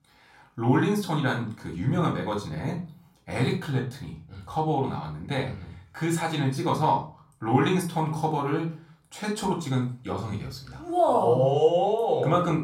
롤링스톤이라는 그 유명한 매거진에 에릭 클랩튼이 음. 커버로 나왔는데 음. 그 사진을 찍어서 롤링스톤 커버를 최초로 찍은 여성이 되었습니다. 오~ 그만큼